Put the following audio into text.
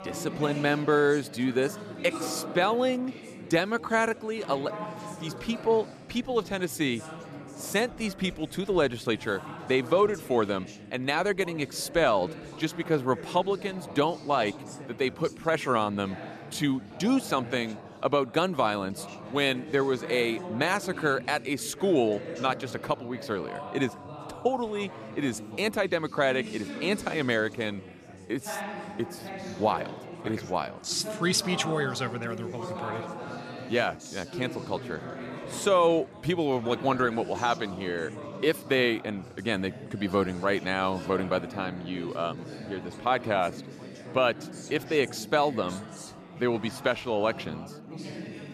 discipline members. Do this, expelling democratically ele- these people, people of Tennessee sent these people to the legislature they voted for them and now they're getting expelled just because republicans don't like that they put pressure on them to do something about gun violence when there was a massacre at a school not just a couple weeks earlier it is totally it is anti-democratic it is anti-american it's it's wild okay. it's wild free speech warriors over there in the republican party yeah yeah cancel culture so people are like wondering what will happen here if they, and again, they could be voting right now, voting by the time you um, hear this podcast. But if they expel them, there will be special elections.